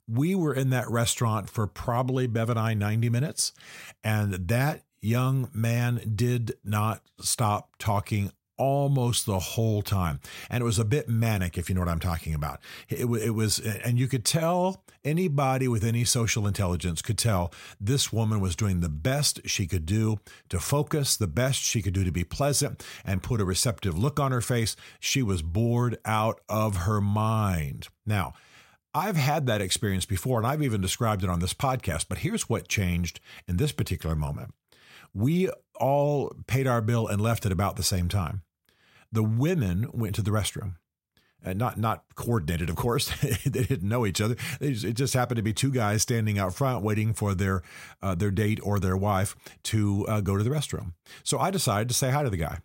we were in that restaurant for probably Bev and I 90 minutes, and that young man did not stop talking almost the whole time. And it was a bit manic, if you know what I'm talking about. It was, and you could tell anybody with any social intelligence could tell this woman was doing the best she could do to focus, the best she could do to be pleasant and put a receptive look on her face. She was bored out of her mind. Now, I've had that experience before, and I've even described it on this podcast. But here's what changed in this particular moment. We all paid our bill and left at about the same time, the women went to the restroom. Not not coordinated, of course. they didn't know each other. It just happened to be two guys standing out front waiting for their uh, their date or their wife to uh, go to the restroom. So I decided to say hi to the guy.